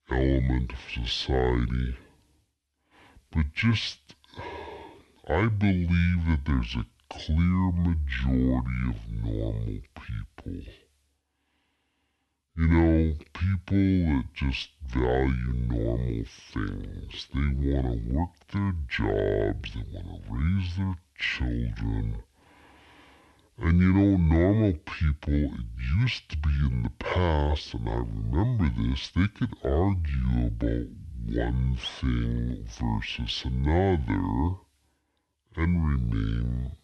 element of society. But just, I believe that there's a clear majority of normal people. You know, people that just value normal things. They wanna work their jobs, they wanna raise their children and you know normal people it used to be in the past and i remember this they could argue about one thing versus another and remain,